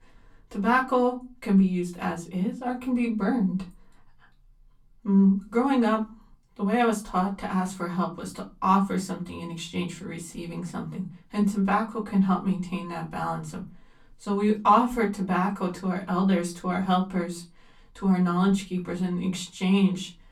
tobacco can be used as is or can be burned growing up the way i was taught to ask for help was to offer something in exchange for receiving something and tobacco can help maintain that balance of so we offer tobacco to our elders to our helpers to our knowledge keepers in exchange